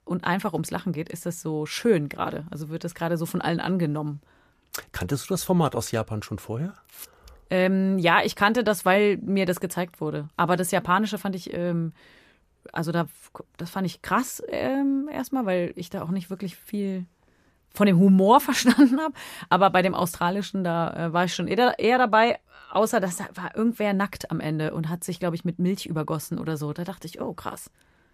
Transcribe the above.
und einfach ums Lachen geht, ist das so schön gerade. Also wird das gerade so von allen angenommen. Kanntest du das Format aus Japan schon vorher? Ähm, ja, ich kannte das, weil mir das gezeigt wurde. Aber das Japanische fand ich, ähm, also da, das fand ich krass ähm, erstmal, weil ich da auch nicht wirklich viel von dem Humor verstanden habe. Aber bei dem Australischen, da äh, war ich schon eher, eher dabei, außer dass da war irgendwer nackt am Ende und hat sich, glaube ich, mit Milch übergossen oder so. Da dachte ich, oh krass,